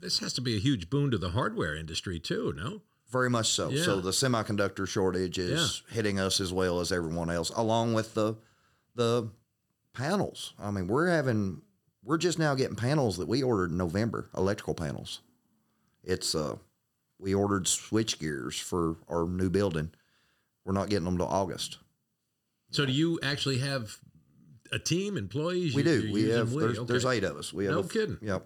has to be a huge boon to the hardware industry too, no? Very much so. Yeah. So the semiconductor shortage is yeah. hitting us as well as everyone else, along with the the panels. I mean, we're having we're just now getting panels that we ordered in November, electrical panels. It's uh we ordered switch gears for our new building. We're not getting them till August. So yeah. do you actually have a team employees we you, do we have there's, okay. there's eight of us we have no f- kidding Yep.